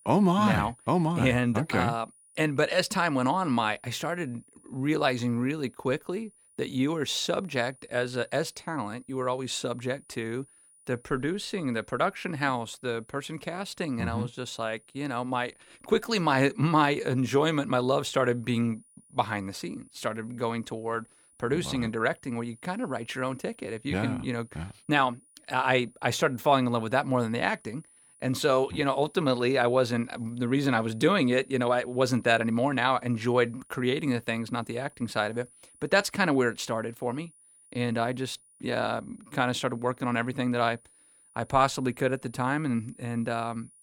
oh my, now. oh my and okay. uh, and but as time went on my I started realizing really quickly that you were subject as a as talent, you were always subject to the producing the production house, the person casting, and mm-hmm. I was just like, you know my quickly my my enjoyment, my love started being behind the scenes, started going toward producing wow. and directing where you kind of write your own ticket if you yeah, can you know yeah. now. I, I started falling in love with that more than the acting. And so, you know, ultimately I wasn't the reason I was doing it, you know, I wasn't that anymore. Now I enjoyed creating the things, not the acting side of it. But that's kinda where it started for me. And I just yeah, kind of started working on everything that I I possibly could at the time and, and um,